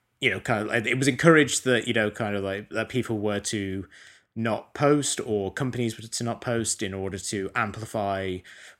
you know, kind of, it was encouraged that you know, kind of, like that people were to not post or companies were to not post in order to amplify